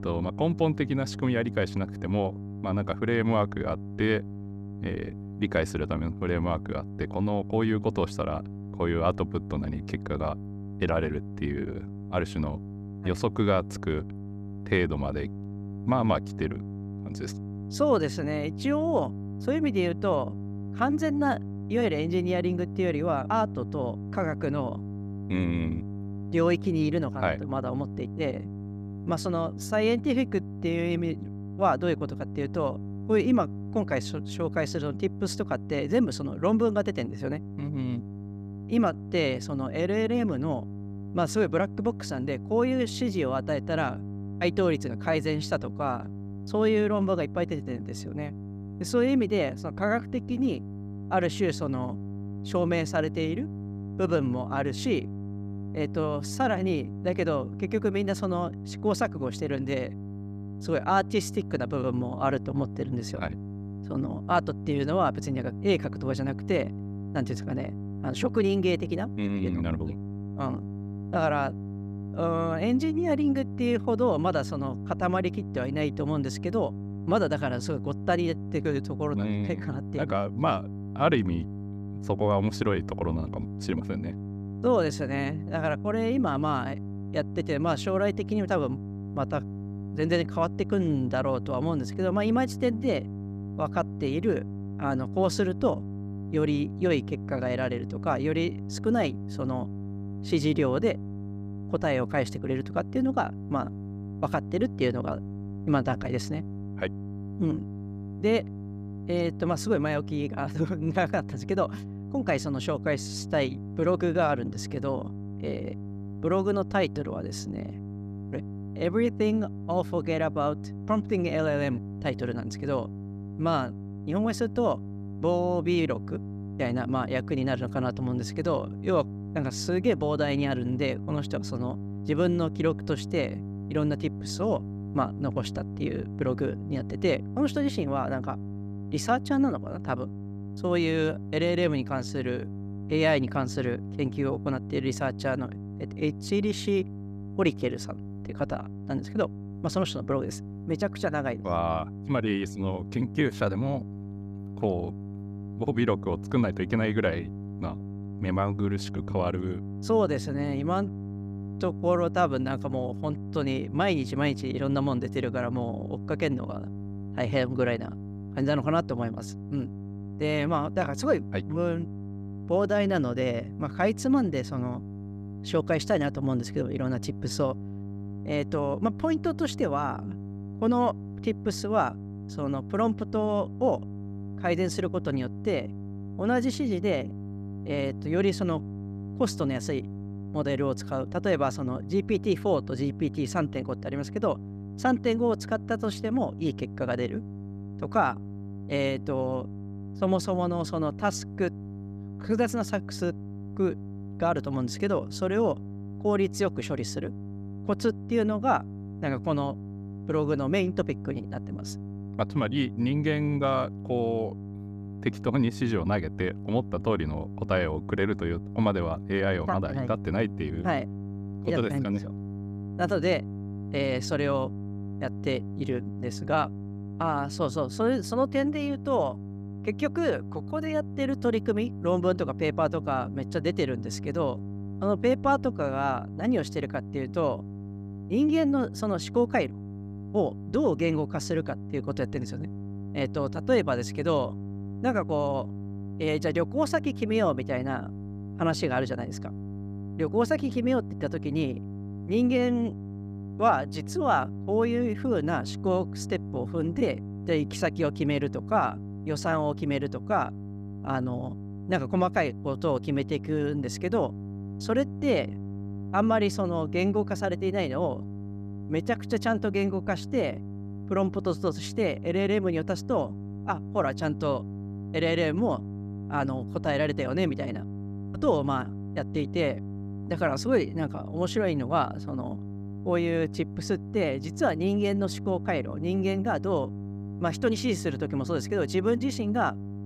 、まあ、根本的な仕組みは理解しなくてもまあなんかフレームワークがあって、えー、理解するためのフレームワークがあってこのこういうことをしたらこういうアウトプットなり結果が得られるっていう、ある種の予測がつく程度まで、はい、まあまあ来てる感じです。そうですね、一応、そういう意味で言うと、完全ないわゆるエンジニアリングっていうよりは、アートと科学の領域にいるのかなと、まだ思っていて、はいまあ、そのサイエンティフィックっていう意味はどういうことかっていうと、こ今、今回紹介するのティップスとかって、全部その論文が出てるんですよね。今ってその LLM のまあすごいブラックボックスなんでこういう指示を与えたら回答率が改善したとかそういう論文がいっぱい出て,てるんですよねで。そういう意味でその科学的にある種その証明されている部分もあるしさら、えー、にだけど結局みんなその試行錯誤してるんですごいアーティスティックな部分もあると思ってるんですよ、ね。はい、そのアートっていうのは別に絵描くとかじゃなくてなんていうんですかねあの職人芸的なううんなるほど。うん、だからうん、エンジニアリングっていうほど、まだその固まりきってはいないと思うんですけど、まだだからすごいごったりやってくるところの変かなっていう,う。なんか、まあ、ある意味、そこが面白いところなのかもしれませんね。そうですね。だから、これ今まあやってて、まあ、将来的にも多分、また全然変わってくんだろうとは思うんですけど、まあ、今時点で分かっている、あのこうすると、より良い結果が得られるとか、より少ない指示量で答えを返してくれるとかっていうのが、まあ、分かってるっていうのが今の段階ですね。はい。うん、で、えー、っと、まあ、すごい前置きが長かったんですけど、今回その紹介したいブログがあるんですけど、えー、ブログのタイトルはですね、Everything I'll Forget About Prompting LLM タイトルなんですけど、まあ、日本語にすると、みたいなまあ、役になるのかなと思うんですけど、要はなんかすげえ膨大にあるんで、この人はその自分の記録としていろんなティ p プスをまあ残したっていうブログになってて、この人自身はなんかリサーチャーなのかな、多分。そういう LLM に関する AI に関する研究を行っているリサーチャーの h e d c オリケルさんっていう方なんですけど、まあその人のブログです。めちゃくちゃ長い。つまりその研究者でもこう防備録を作んないといけないぐらい、な目まぐるしく変わる。そうですね。今のところ、多分なんかもう本当に毎日毎日いろんなもの出てるから、もう追っかけるのが大変ぐらいな感じなのかなと思います。うん。で、まあ、だからすごい膨大なので、はい、まあ、かいつまんで、その、紹介したいなと思うんですけど、いろんなチップスを。えっ、ー、と、まあ、ポイントとしては、このチップスは、その、プロンプトを、改善することによって、同じ指示で、えー、とよりそのコストの安いモデルを使う、例えばその GPT-4 と GPT-3.5 ってありますけど、3.5を使ったとしてもいい結果が出るとか、えー、とそもそもの,そのタスク、複雑なサックスがあると思うんですけど、それを効率よく処理するコツっていうのが、なんかこのブログのメイントピックになってます。まあ、つまり人間がこう適当に指示を投げて思った通りの答えをくれるというとこまでは AI をまだ至ってないっていうことですかね。はいはい、なので、えー、それをやっているんですがあそうそうそ,その点で言うと結局ここでやってる取り組み論文とかペーパーとかめっちゃ出てるんですけどあのペーパーとかが何をしてるかっていうと人間のその思考回路。をどうう言語化すするるかっていうことをやってていことやんですよね、えー、と例えばですけどなんかこう、えー、じゃあ旅行先決めようみたいな話があるじゃないですか。旅行先決めようって言った時に人間は実はこういうふうな思考ステップを踏んで,で行き先を決めるとか予算を決めるとかあのなんか細かいことを決めていくんですけどそれってあんまりその言語化されていないのをめちゃくちゃちゃゃんと言語化して、プロンプトとして LLM に渡すと、あほら、ちゃんと LLM もあの答えられたよねみたいなことを、まあ、やっていて、だからすごいなんか面白いのがいのは、こういうチップスって、実は人間の思考回路、人間がどう、まあ、人に指示するときもそうですけど、自分自身が